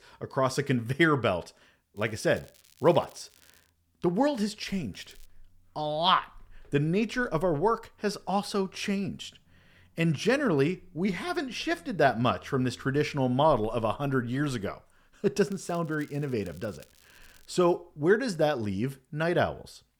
across a conveyor belt like i said robots the world has changed a lot the nature of our work has also changed and generally we haven't shifted that much from this traditional model of 100 years ago it doesn't sound very innovative does it so where does that leave night owls